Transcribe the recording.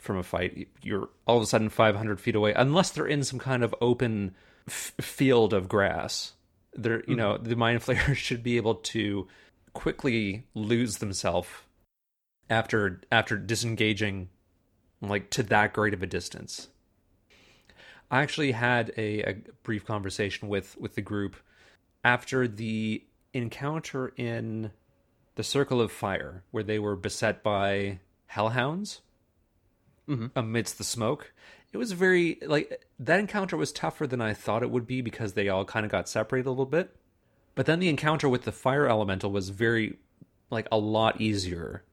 from a fight you're all of a sudden 500 feet away unless they're in some kind of open f- field of grass they're, you mm-hmm. know the mind flayer should be able to quickly lose themselves after after disengaging like to that great of a distance i actually had a, a brief conversation with with the group after the encounter in the circle of fire where they were beset by hellhounds mm-hmm. amidst the smoke it was very like that encounter was tougher than i thought it would be because they all kind of got separated a little bit but then the encounter with the fire elemental was very like a lot easier